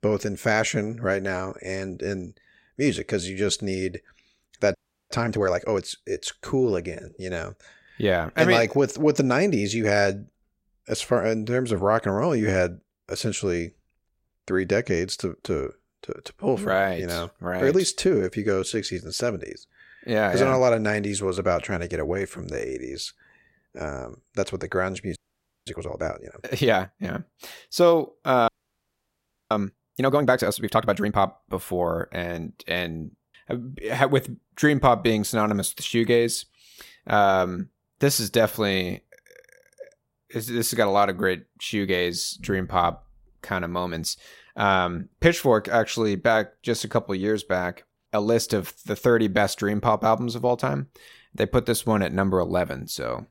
both in fashion right now and in music because you just need that time to where like oh, it's it's cool again, you know. Yeah, and I mean, like with with the '90s, you had as far in terms of rock and roll, you had essentially. Three decades to, to, to, to pull from, right, you know, right. Or at least two if you go sixties and seventies, yeah. Because yeah. a lot of nineties was about trying to get away from the eighties. Um, that's what the grunge music was all about, you know. Yeah, yeah. So, um, you know, going back to us, we've talked about dream pop before, and and with dream pop being synonymous with the shoegaze, um, this is definitely this has got a lot of great shoegaze dream pop kind of moments. Um Pitchfork actually back just a couple of years back a list of the 30 best dream pop albums of all time. They put this one at number 11. So